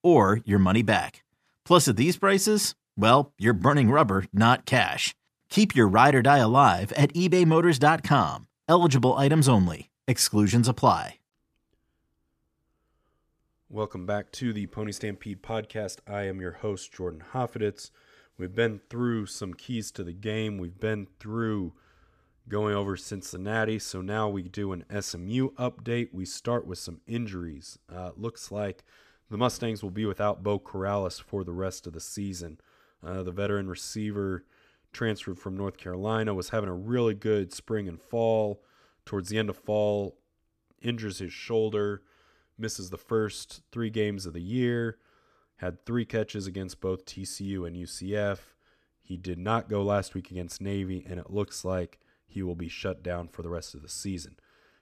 or your money back. Plus, at these prices, well, you're burning rubber, not cash. Keep your ride or die alive at eBayMotors.com. Eligible items only. Exclusions apply. Welcome back to the Pony Stampede Podcast. I am your host, Jordan Hoffeditz. We've been through some keys to the game. We've been through going over Cincinnati. So now we do an SMU update. We start with some injuries. Uh, looks like the Mustangs will be without Bo Corrales for the rest of the season. Uh, the veteran receiver, transferred from North Carolina, was having a really good spring and fall. Towards the end of fall, injures his shoulder, misses the first three games of the year. Had three catches against both TCU and UCF. He did not go last week against Navy, and it looks like he will be shut down for the rest of the season.